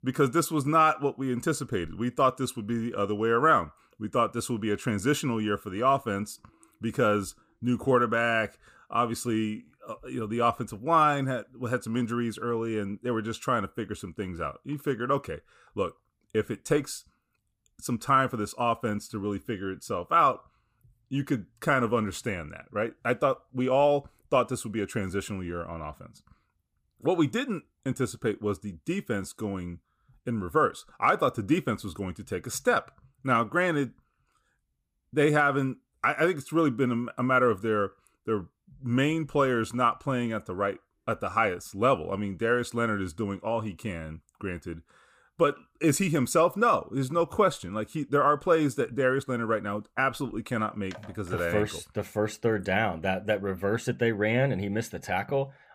because this was not what we anticipated. We thought this would be the other way around. We thought this would be a transitional year for the offense because new quarterback, obviously, uh, you know, the offensive line had had some injuries early and they were just trying to figure some things out. You figured, okay, look, if it takes some time for this offense to really figure itself out, you could kind of understand that, right? I thought we all thought this would be a transitional year on offense. What we didn't anticipate was the defense going in reverse i thought the defense was going to take a step now granted they haven't i think it's really been a matter of their their main players not playing at the right at the highest level i mean darius leonard is doing all he can granted but is he himself no there's no question like he there are plays that Darius Leonard right now absolutely cannot make because the of that the first ankle. the first third down that that reverse that they ran and he missed the tackle